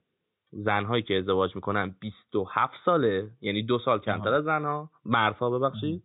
هایی که ازدواج میکنن 27 ساله یعنی دو سال کمتر از زنها مردها ببخشید